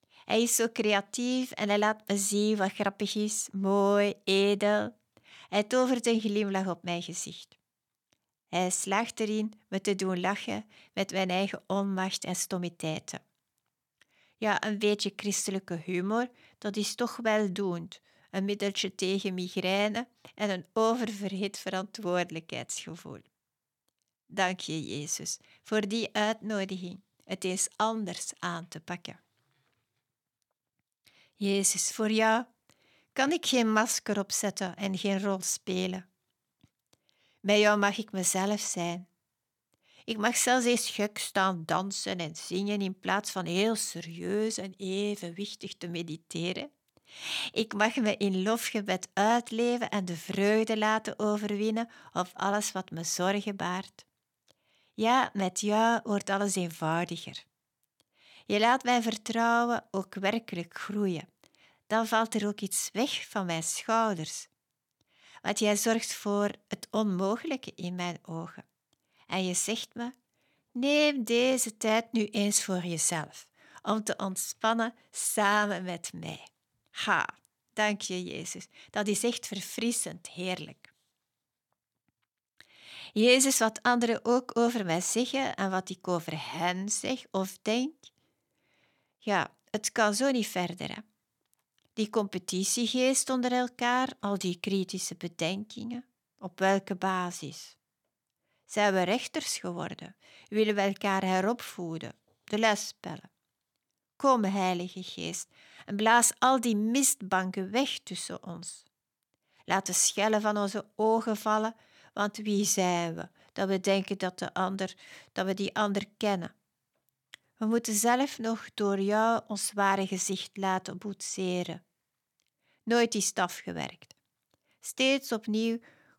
Hij is zo creatief en hij laat me zien wat grappig is, mooi, edel. Hij tovert een glimlach op mijn gezicht. Hij slaagt erin me te doen lachen met mijn eigen onmacht en stomiteiten. Ja, een beetje christelijke humor, dat is toch wel doend een middeltje tegen migraine en een oververhit verantwoordelijkheidsgevoel. Dank je, Jezus, voor die uitnodiging. Het is anders aan te pakken. Jezus, voor jou kan ik geen masker opzetten en geen rol spelen. Bij jou mag ik mezelf zijn. Ik mag zelfs eens gek staan dansen en zingen in plaats van heel serieus en evenwichtig te mediteren. Ik mag me in lofgebed uitleven en de vreugde laten overwinnen, of alles wat me zorgen baart. Ja, met jou wordt alles eenvoudiger. Je laat mijn vertrouwen ook werkelijk groeien. Dan valt er ook iets weg van mijn schouders. Want jij zorgt voor het onmogelijke in mijn ogen. En je zegt me: neem deze tijd nu eens voor jezelf om te ontspannen samen met mij. Ha, dank je Jezus, dat is echt verfrissend, heerlijk. Jezus, wat anderen ook over mij zeggen en wat ik over hen zeg of denk, ja, het kan zo niet verder. Hè. Die competitiegeest onder elkaar, al die kritische bedenkingen, op welke basis? Zijn we rechters geworden? Willen we elkaar heropvoeden, de les bellen? Kom heilige Geest en blaas al die mistbanken weg tussen ons. Laat de schellen van onze ogen vallen, want wie zijn we dat we denken dat de ander, dat we die ander kennen? We moeten zelf nog door jou ons ware gezicht laten boetzeren. Nooit is staf gewerkt. Steeds opnieuw